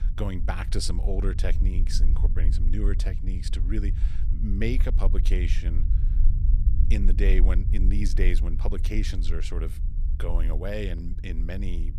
going back to some older techniques, incorporating some newer techniques to really make a publication. In the day when in these days when publications are sort of going away and in many